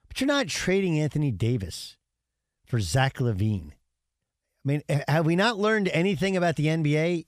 but you're not trading Anthony Davis for Zach Levine. I mean, have we not learned anything about the NBA?